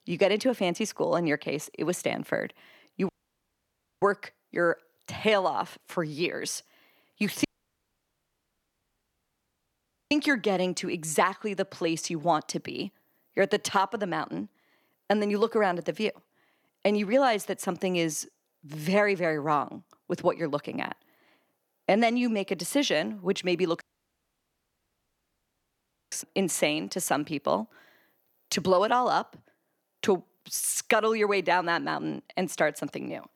you get into a fancy school in your case it was stanford you work your tail off for years you think you're getting to exactly the place you want to be you're at the top of the mountain and then you look around at the view and you realize that something is very very wrong with what you're looking at and then you make a decision which maybe looks insane to some people to blow it all up to Scuttle your way down that mountain and start something new.